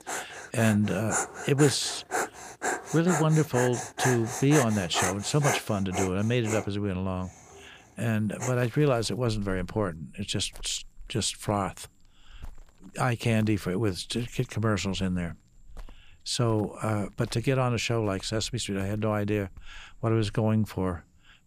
and uh, it was. Really wonderful to be on that show, and so much fun to do it. I made it up as we went along, and but I realized it wasn't very important. It's just just froth, eye candy for it, with kid commercials in there. So, uh, but to get on a show like Sesame Street, I had no idea what I was going for.